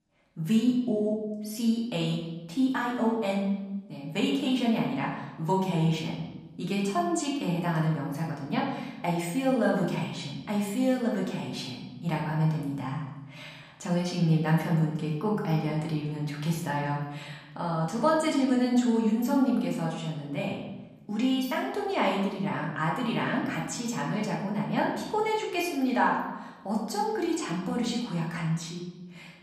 V O C A T I O N. 네, vacation이 아니라 vocation. 이게 천직에 해당하는 명사거든요. I feel a vocation. I feel a vocation이라고 하면 됩니다. 정은식님 남편분께 꼭 알려드리면 좋겠어요. 어, 두 번째 질문은 조윤성님께서 주셨는데, 우리 쌍둥이 아이들이랑 아들이랑 같이 잠을 자고 나면 피곤해 죽겠습니다. 어쩜 그리 잠버릇이 고약한지,